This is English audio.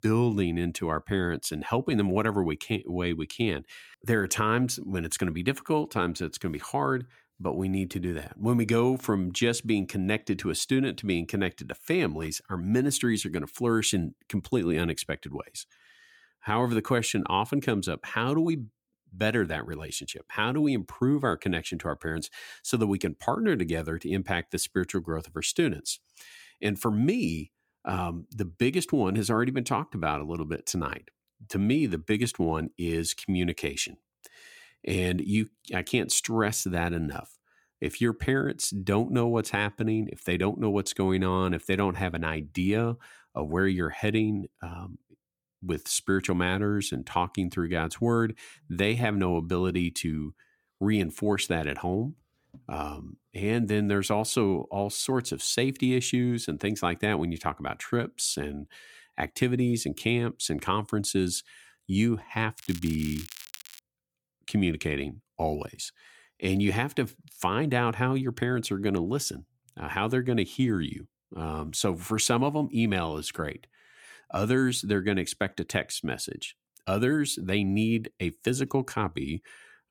building into our parents and helping them whatever we can, way we can. There are times when it's going to be difficult, times it's gonna be hard, but we need to do that. When we go from just being connected to a student to being connected to families, our ministries are gonna flourish in completely unexpected ways. However, the question often comes up how do we better that relationship how do we improve our connection to our parents so that we can partner together to impact the spiritual growth of our students and for me um, the biggest one has already been talked about a little bit tonight to me the biggest one is communication and you i can't stress that enough if your parents don't know what's happening if they don't know what's going on if they don't have an idea of where you're heading um, with spiritual matters and talking through God's word, they have no ability to reinforce that at home. Um, and then there's also all sorts of safety issues and things like that when you talk about trips and activities and camps and conferences. You have to be communicating always. And you have to find out how your parents are going to listen, uh, how they're going to hear you. Um, so for some of them, email is great. Others, they're going to expect a text message. Others, they need a physical copy,